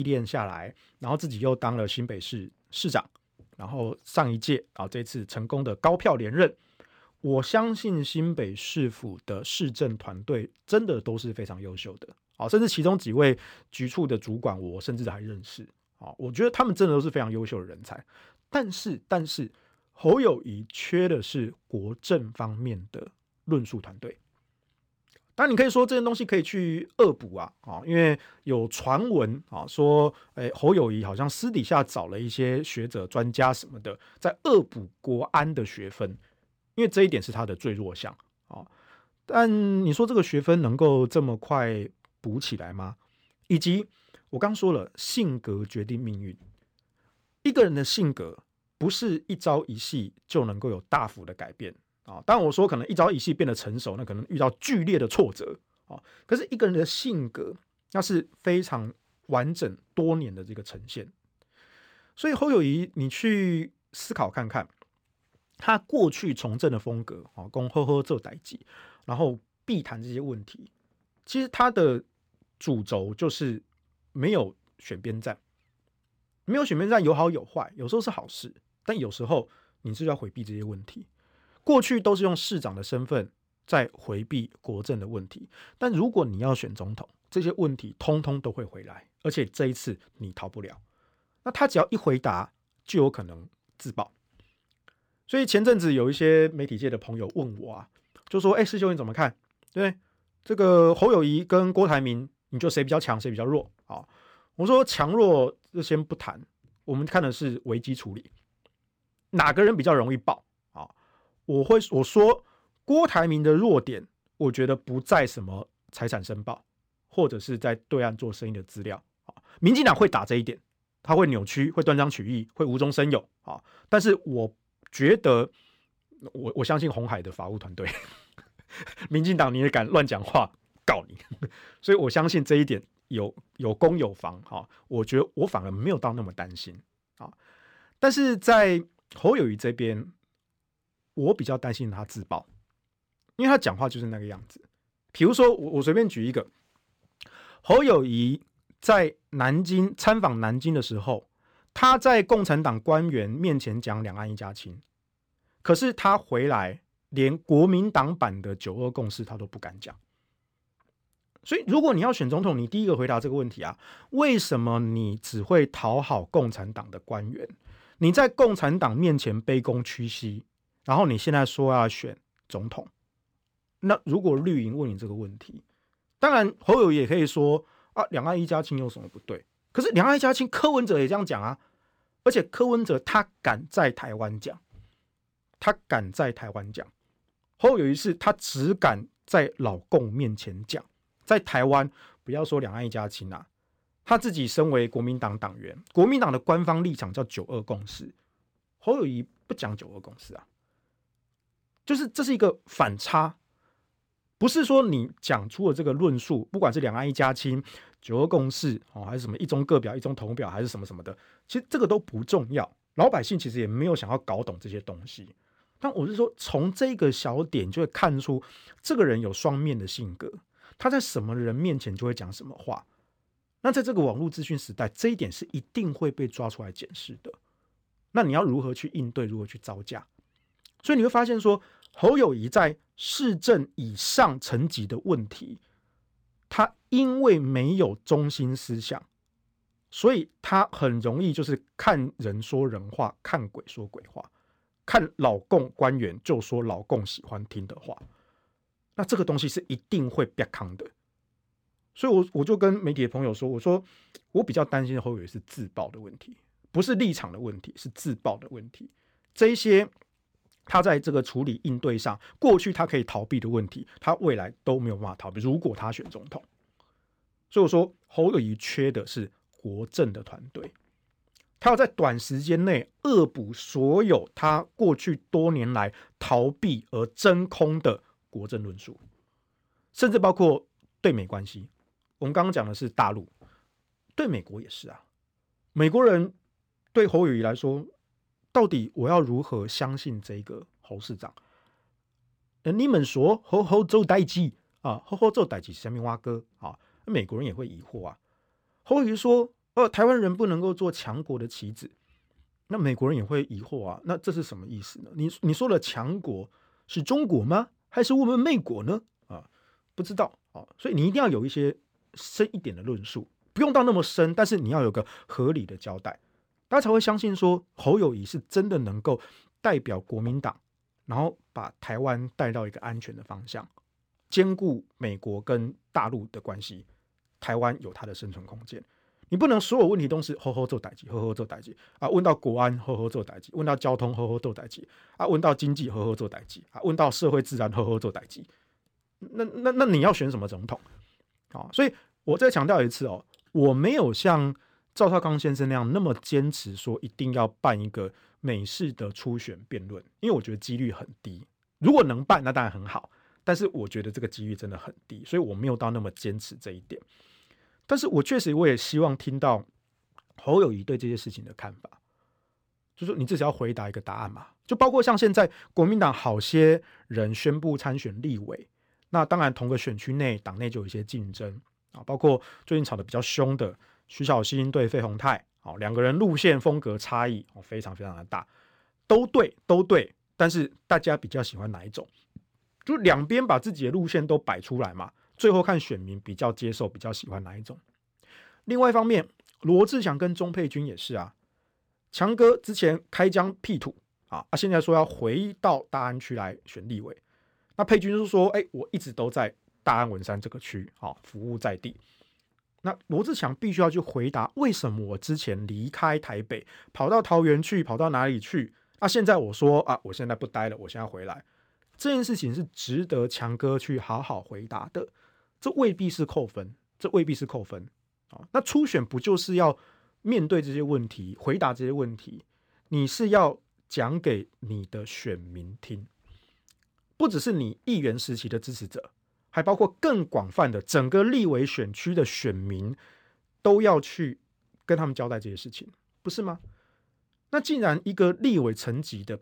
练下来，然后自己又当了新北市市长，然后上一届啊，这次成功的高票连任，我相信新北市府的市政团队真的都是非常优秀的啊，甚至其中几位局处的主管，我甚至还认识啊，我觉得他们真的都是非常优秀的人才，但是，但是。侯友谊缺的是国政方面的论述团队，当然你可以说这件东西可以去恶补啊，啊，因为有传闻啊说，诶侯友谊好像私底下找了一些学者、专家什么的，在恶补国安的学分，因为这一点是他的最弱项啊。但你说这个学分能够这么快补起来吗？以及我刚说了，性格决定命运，一个人的性格。不是一朝一夕就能够有大幅的改变啊、哦！当然，我说可能一朝一夕变得成熟，那可能遇到剧烈的挫折啊、哦。可是，一个人的性格那是非常完整多年的这个呈现。所以，侯友谊，你去思考看看，他过去从政的风格啊，跟呵呵做代际，然后必谈这些问题，其实他的主轴就是没有选边站，没有选边站有好有坏，有时候是好事。但有时候你是要回避这些问题，过去都是用市长的身份在回避国政的问题。但如果你要选总统，这些问题通通都会回来，而且这一次你逃不了。那他只要一回答，就有可能自爆。所以前阵子有一些媒体界的朋友问我啊，就说：“哎、欸，师兄你怎么看？对这个侯友谊跟郭台铭，你觉得谁比较强，谁比较弱？”啊、哦，我说强弱这先不谈，我们看的是危机处理。哪个人比较容易爆啊？我会我说郭台铭的弱点，我觉得不在什么财产申报，或者是在对岸做生意的资料民进党会打这一点，他会扭曲，会断章取义，会无中生有啊。但是我觉得，我我相信红海的法务团队，民进党你也敢乱讲话告你，所以我相信这一点有有攻有防哈。我觉得我反而没有到那么担心啊，但是在。侯友谊这边，我比较担心他自爆，因为他讲话就是那个样子。比如说我，我我随便举一个，侯友谊在南京参访南京的时候，他在共产党官员面前讲两岸一家亲，可是他回来连国民党版的九二共识他都不敢讲。所以，如果你要选总统，你第一个回答这个问题啊：为什么你只会讨好共产党的官员？你在共产党面前卑躬屈膝，然后你现在说要选总统，那如果绿营问你这个问题，当然侯友也可以说啊，两岸一家亲有什么不对？可是两岸一家亲，柯文哲也这样讲啊，而且柯文哲他敢在台湾讲，他敢在台湾讲，侯友一是他只敢在老共面前讲，在台湾不要说两岸一家亲啊。他自己身为国民党党员，国民党的官方立场叫“九二共识”，侯友谊不讲“九二共识”啊，就是这是一个反差，不是说你讲出了这个论述，不管是“两岸一家亲”、“九二共识”哦，还是什么“一中各表”、“一中同表”还是什么什么的，其实这个都不重要，老百姓其实也没有想要搞懂这些东西。但我是说，从这个小点就会看出这个人有双面的性格，他在什么人面前就会讲什么话。那在这个网络资讯时代，这一点是一定会被抓出来检视的。那你要如何去应对，如何去招架？所以你会发现說，说侯友谊在市政以上层级的问题，他因为没有中心思想，所以他很容易就是看人说人话，看鬼说鬼话，看老共官员就说老共喜欢听的话。那这个东西是一定会被扛的。所以，我我就跟媒体的朋友说，我说我比较担心的侯友是自爆的问题，不是立场的问题，是自爆的问题。这一些他在这个处理应对上，过去他可以逃避的问题，他未来都没有办法逃避。如果他选总统，所以我说侯友谊缺的是国政的团队，他要在短时间内恶补所有他过去多年来逃避而真空的国政论述，甚至包括对美关系。我们刚刚讲的是大陆，对美国也是啊。美国人对侯友来说，到底我要如何相信这一个侯市长？那、嗯、你们说侯侯做代志啊，侯侯做代志是面米话哥啊？美国人也会疑惑啊。侯友说：“哦、呃，台湾人不能够做强国的棋子。”那美国人也会疑惑啊。那这是什么意思呢？你你说了强国是中国吗？还是我们美国呢？啊，不知道啊。所以你一定要有一些。深一点的论述，不用到那么深，但是你要有个合理的交代，大家才会相信说侯友谊是真的能够代表国民党，然后把台湾带到一个安全的方向，兼顾美国跟大陆的关系，台湾有它的生存空间。你不能所有问题都是呵呵做待机，呵呵做待机啊，问到国安呵呵做待机；问到交通呵呵做待机；啊，问到经济呵呵做待机；啊，问到社会自然呵呵做待机。那那那你要选什么总统？啊、哦，所以我再强调一次哦，我没有像赵少康先生那样那么坚持说一定要办一个美式的初选辩论，因为我觉得几率很低。如果能办，那当然很好，但是我觉得这个几率真的很低，所以我没有到那么坚持这一点。但是我确实，我也希望听到侯友谊对这些事情的看法，就是你至少要回答一个答案嘛。就包括像现在国民党好些人宣布参选立委。那当然，同个选区内，党内就有一些竞争啊，包括最近吵得比较凶的徐小欣对费鸿泰，啊，两个人路线风格差异哦非常非常的大，都对都对，但是大家比较喜欢哪一种？就两边把自己的路线都摆出来嘛，最后看选民比较接受、比较喜欢哪一种。另外一方面，罗志祥跟钟佩君也是啊，强哥之前开疆辟土啊，他现在说要回到大安区来选立委。那佩君就说：“哎、欸，我一直都在大安文山这个区、哦，服务在地。那罗志祥必须要去回答，为什么我之前离开台北，跑到桃园去，跑到哪里去？那、啊、现在我说啊，我现在不待了，我现在回来，这件事情是值得强哥去好好回答的。这未必是扣分，这未必是扣分啊、哦。那初选不就是要面对这些问题，回答这些问题？你是要讲给你的选民听。”不只是你议员时期的支持者，还包括更广泛的整个立委选区的选民，都要去跟他们交代这些事情，不是吗？那既然一个立委层级的